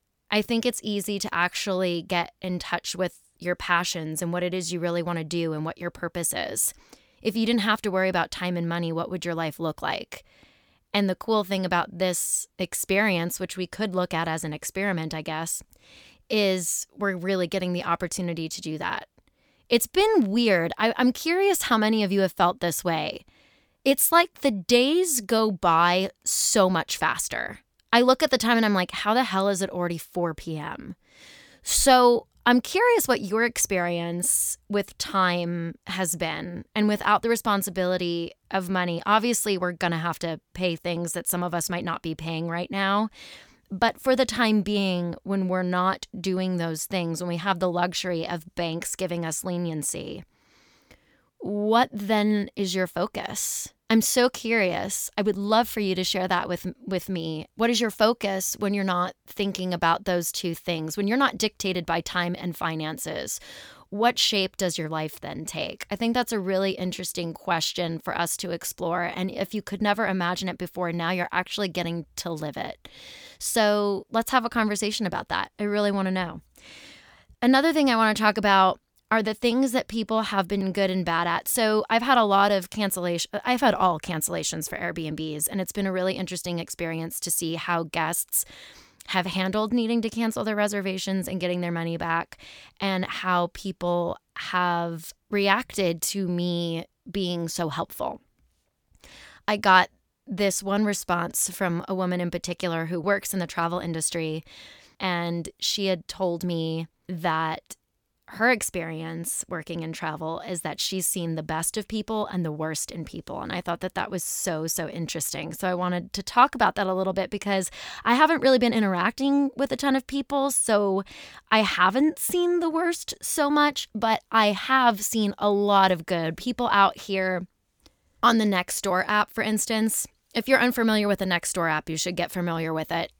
i think it's easy to actually get in touch with Your passions and what it is you really want to do, and what your purpose is. If you didn't have to worry about time and money, what would your life look like? And the cool thing about this experience, which we could look at as an experiment, I guess, is we're really getting the opportunity to do that. It's been weird. I'm curious how many of you have felt this way. It's like the days go by so much faster. I look at the time and I'm like, how the hell is it already 4 p.m.? So, I'm curious what your experience with time has been and without the responsibility of money. Obviously, we're going to have to pay things that some of us might not be paying right now. But for the time being, when we're not doing those things, when we have the luxury of banks giving us leniency, what then is your focus? I'm so curious. I would love for you to share that with with me. What is your focus when you're not thinking about those two things? When you're not dictated by time and finances, what shape does your life then take? I think that's a really interesting question for us to explore and if you could never imagine it before now you're actually getting to live it. So, let's have a conversation about that. I really want to know. Another thing I want to talk about are the things that people have been good and bad at. So, I've had a lot of cancellation I've had all cancellations for Airbnbs and it's been a really interesting experience to see how guests have handled needing to cancel their reservations and getting their money back and how people have reacted to me being so helpful. I got this one response from a woman in particular who works in the travel industry and she had told me that her experience working in travel is that she's seen the best of people and the worst in people. And I thought that that was so, so interesting. So I wanted to talk about that a little bit because I haven't really been interacting with a ton of people. So I haven't seen the worst so much, but I have seen a lot of good people out here on the Nextdoor app, for instance. If you're unfamiliar with the Nextdoor app, you should get familiar with it.